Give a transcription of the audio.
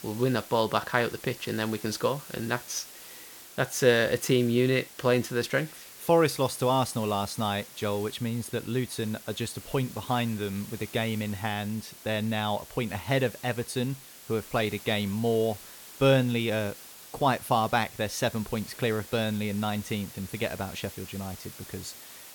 We'll win that ball back high up the pitch, and then we can score. And that's that's a, a team unit playing to their strength. Forest lost to Arsenal last night, Joel, which means that Luton are just a point behind them with a the game in hand. They're now a point ahead of Everton, who have played a game more. Burnley. Are- Quite far back, they're seven points clear of Burnley and nineteenth, and forget about Sheffield United because